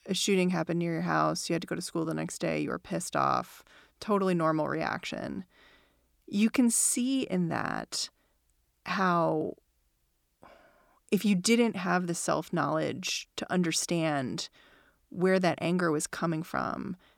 a shooting happened near your house, you had to go to school the next day, you were pissed off, totally normal reaction. You can see in that how, if you didn't have the self knowledge to understand where that anger was coming from,